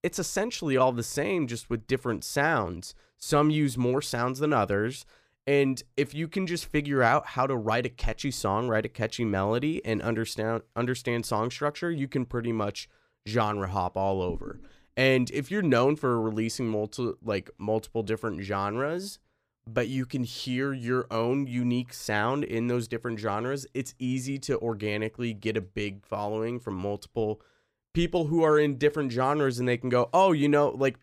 it's essentially all the same, just with different sounds. Some use more sounds than others. And if you can just figure out how to write a catchy song, write a catchy melody and understand understand song structure, you can pretty much genre hop all over. And if you're known for releasing multiple like multiple different genres, but you can hear your own unique sound in those different genres, it's easy to organically get a big following from multiple people who are in different genres and they can go, oh, you know, like